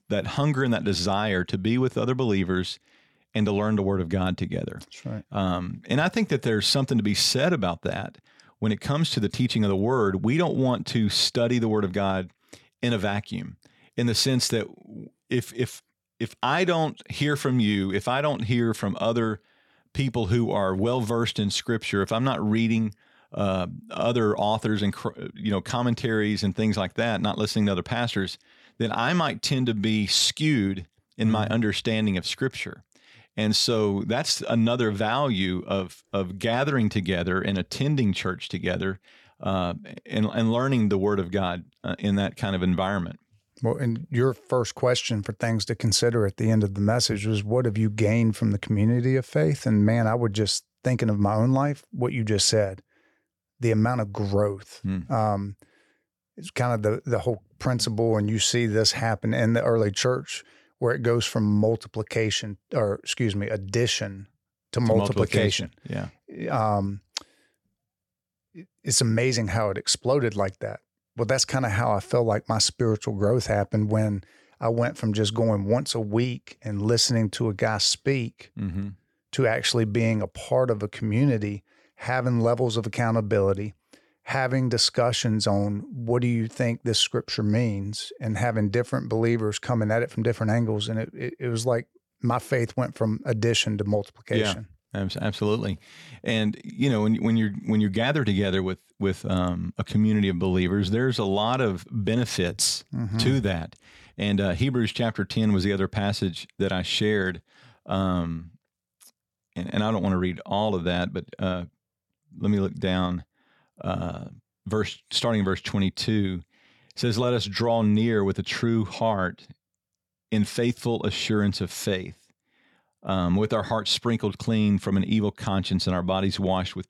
that hunger and that mm-hmm. desire to be with other believers and to learn the word of God together That's right um, and I think that there's something to be said about that when it comes to the teaching of the word we don't want to study the Word of God in a vacuum in the sense that if if if I don't hear from you if I don't hear from other people who are well versed in scripture if I'm not reading uh, other authors and, you know, commentaries and things like that, not listening to other pastors, then I might tend to be skewed in mm-hmm. my understanding of scripture. And so that's another value of, of gathering together and attending church together uh, and, and learning the word of God uh, in that kind of environment. Well, and your first question for things to consider at the end of the message was, what have you gained from the community of faith? And man, I would just thinking of my own life, what you just said. The amount of growth—it's mm. um, kind of the the whole principle—and you see this happen in the early church, where it goes from multiplication, or excuse me, addition to, to multiplication. multiplication. Yeah, um, it's amazing how it exploded like that. Well, that's kind of how I felt like my spiritual growth happened when I went from just going once a week and listening to a guy speak mm-hmm. to actually being a part of a community having levels of accountability, having discussions on what do you think this scripture means and having different believers coming at it from different angles. And it, it, it was like my faith went from addition to multiplication. Yeah, absolutely. And you know, when, when you're, when you're gathered together with, with, um, a community of believers, there's a lot of benefits mm-hmm. to that. And, uh, Hebrews chapter 10 was the other passage that I shared. Um, and, and I don't want to read all of that, but, uh, let me look down. Uh, verse starting verse twenty two says, "Let us draw near with a true heart, in faithful assurance of faith, um, with our hearts sprinkled clean from an evil conscience and our bodies washed with